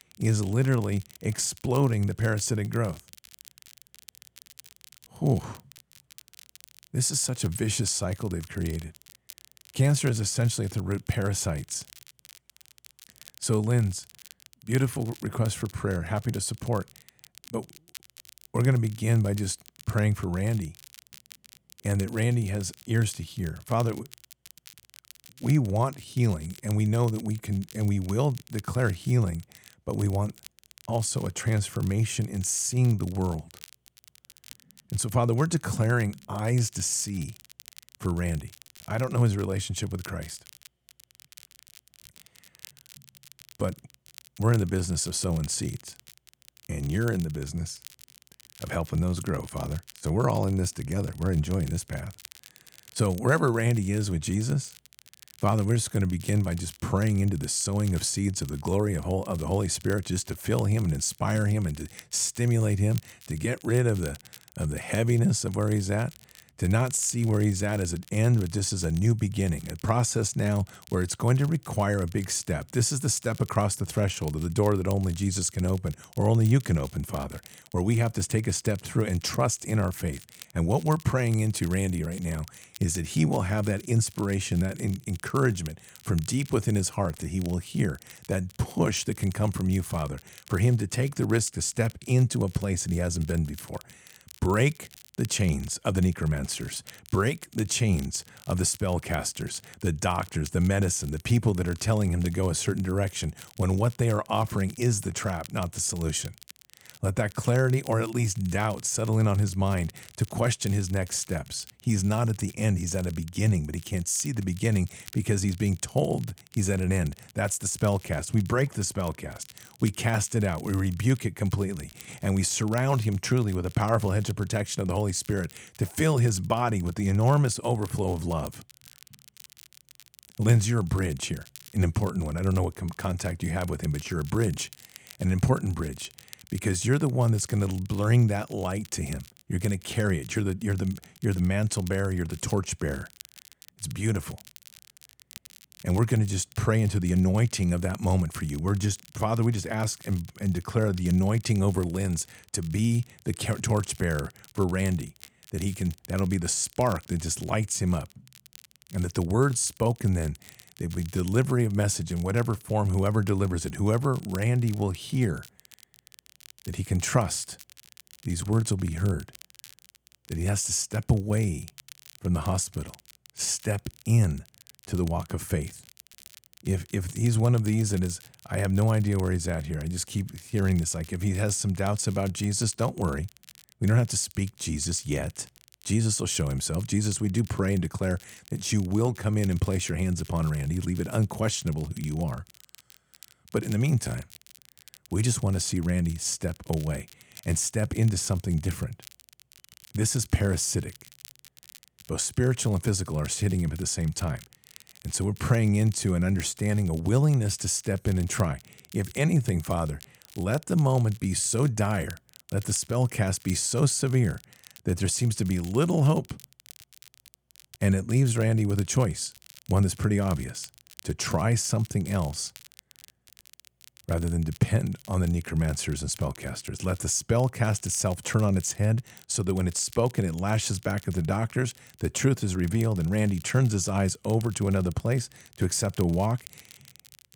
is literally exploding the parasitic growth. whew! this is such a vicious cycle they've created. cancer is essentially at the root parasites. so, lynn's beautiful request for prayer, happy to support, but we're going to begin by just praying for randy and that randy has ears to hear. father, we want healing, and we know that we can and we will declare healing. But we want also a transformation in seeing the world. And so, Father, we're declaring eyes to see for Randy. I don't know his relationship with Christ, but we're in the business of sowing seeds, and you're in the business of helping those grow, Father. So, we're all in this together. We're enjoying this path. So, wherever Randy is with Jesus, Father, we're just going to begin by just praying into the sowing of seeds of the glory of, whole, of the Holy Spirit just to fill him and inspire him and to stimulate him to get rid of the, of the heaviness of where he's at. To not see where he's at as an end but this is a new beginning a process now where it's going to require a big step this is the step across the threshold of the door that only Jesus can open or only you can open father where we have to take a step through and trust in our faith and what we're praying into Randy right now is that he will have that inspiration that in- encouragement from deep within his heart that he will hear that push that can come from you father for him to take the risk to step into a place that he hasn't been before break the chains of the necromancers, break the chains of the spellcasters, the doctors, the medicine, the people that are telling him to go a certain direction when what they are offering is the trap, not the solution. Let that clarity or at least doubt settle in on his mind to question his next steps. He's not at the end. He's at a beginning, but he can't see the beginning because he's being told he's at an end. That's the spell cast. We break the spell cast. We cast it out. We rebuke it completely. And we surround him truly with a powerful head of protection of the Holy Spirit to fill his body with the enormous overflow of love. Linz, you're a bridge here, an important one. I don't know what contact you have with him, but you're a bridge, an important bridge. Because you're the one that's going to bring that light to him. You're going to carry it. You're the, you're, the, you're the mantle bearer. You're the torch bearer. It's beautiful. And we're going to just pray into the anointing of that moment for you. We're just, Father, we just ask and, and declare the anointing over Lynn's to be the torch bearer for Randy, that he can, that'll be the spark that just lights him up. And that the words spoken then, they'd be delivery of message in whatever form, whoever delivers it, whoever Randy will hear, that he can trust, these words will be heard. That he has to step away from the hospital, step in to the walk of faith. If if he's one of these, and is I have no idea where he's at here. I just keep hearing this. Like if he has some doubts about Jesus, don't worry. We don't have to speak Jesus yet. Jesus will show himself. Jesus, we do pray and declare that you will come in and place your hands upon Randy, leave it unquestionable who you are. But in the meantime. We just want to see Randy step away and step into something different. This is parasitic. Both spiritual and physical are hitting him at the same time. And so we're praying into and understanding a willingness to step in and try. If anything, Father, let the moment be so dire, let the spell cast be so severe that there seems to be little hope. And it leaves Randy with a choice, one that's pretty obvious to try something else. Rather than depend on the necromancers and spellcasters. Let the spell cast itself turn on its head so that when it's spoken it lashes back at the doctors, the truth is revealed, and Randy turns his eyes over to another place to accept a walk.